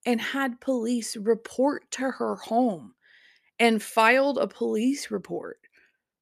and had police report to her home and filed a police report,